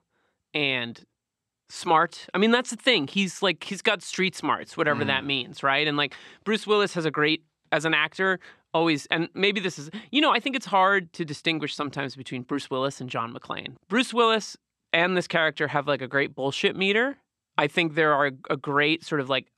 and smart. I mean, that's the thing. He's like, he's got street smarts, whatever mm. that means, right? And like, Bruce Willis has a great, as an actor, always, and maybe this is, you know, I think it's hard to distinguish sometimes between Bruce Willis and John McClain. Bruce Willis and this character have like a great bullshit meter. I think there are a great sort of like,